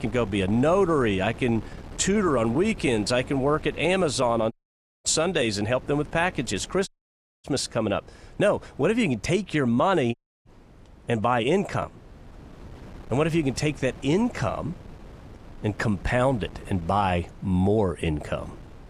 go be a notary. I can tutor on weekends. I can work at Amazon on Sundays and help them with packages. Christmas is coming up. No, what if you can take your money and buy income? And what if you can take that income? And compound it, and buy more income,